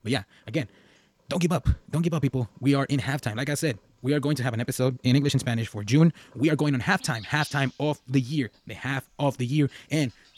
But yeah, again, don't give up. Don't give up, people. We are in halftime. Like I said, we are going to have an episode in English and Spanish for June. We are going on halftime, halftime of the year. The half of the year. And